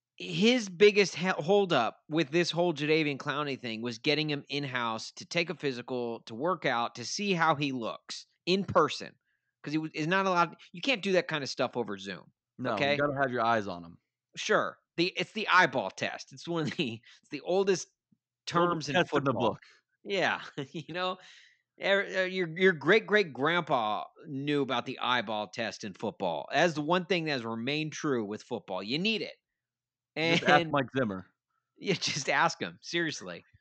his biggest holdup with this whole Jadavian Clowney thing was getting him in house to take a physical, to work out, to see how he looks in person. Because it he is not allowed. You can't do that kind of stuff over Zoom. No, okay. you gotta have your eyes on him. Sure, the it's the eyeball test. It's one of the it's the oldest terms Good in football. In the book. Yeah, you know, er, er, your your great great grandpa knew about the eyeball test in football. As the one thing that has remained true with football, you need it. And just ask Mike Zimmer, yeah, just ask him. Seriously,